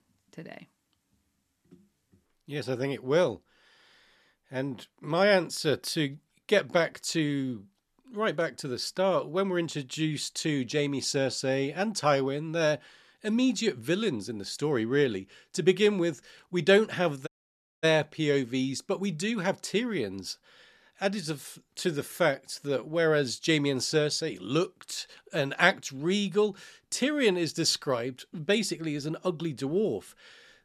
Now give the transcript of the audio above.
today. Yes, I think it will. And my answer to get back to right back to the start, when we're introduced to Jamie Cersei and Tywin, they're Immediate villains in the story, really. To begin with, we don't have their POVs, but we do have Tyrion's. Added to the fact that whereas Jamie and Cersei looked and act regal, Tyrion is described basically as an ugly dwarf.